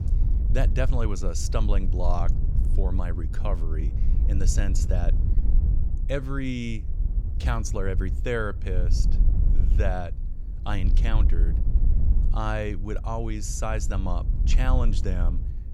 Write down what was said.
that definitely was a stumbling block for my recovery in the sense that every counselor every therapist that i encountered i would always size them up challenge them